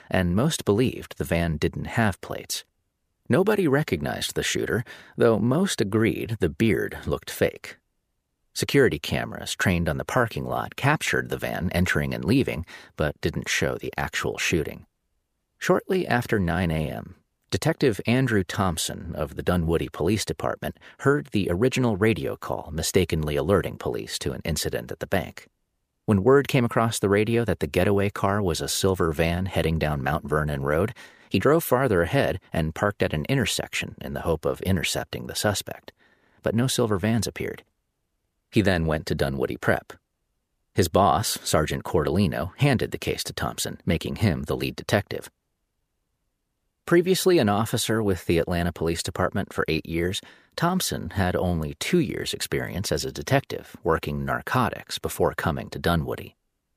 and most believed the van didn't have plates. Nobody recognized the shooter, though most agreed the beard looked fake. Security cameras trained on the parking lot captured the van entering and leaving, but didn't show the actual shooting. Shortly after 9 a.m., Detective Andrew Thompson of the Dunwoody Police Department heard the original radio call mistakenly alerting police to an incident at the bank. When word came across the radio that the getaway car was a silver van heading down Mount Vernon Road, he drove farther ahead and parked at an intersection in the hope of intercepting the suspect. But no silver vans appeared. He then went to Dunwoody Prep. His boss, Sergeant Cordellino, handed the case to Thompson, making him the lead detective. Previously, an officer with the Atlanta Police Department for eight years, Thompson had only two years' experience as a detective working narcotics before coming to Dunwoody.